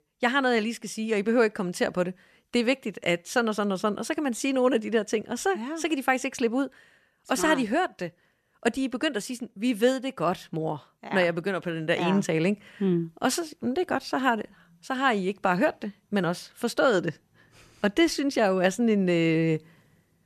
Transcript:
jeg har noget, jeg lige skal sige, og I behøver ikke kommentere på det. Det er vigtigt, at sådan og sådan og sådan, og så kan man sige nogle af de der ting, og så, ja. så kan de faktisk ikke slippe ud. Smart. Og så har de hørt det. Og de er begyndt at sige sådan, vi ved det godt, mor, ja. når jeg begynder på den der ja. ene tale. Ikke? Mm. Og så men det er godt, så har, det. så har I ikke bare hørt det, men også forstået det. Og det synes jeg jo er sådan en... Øh...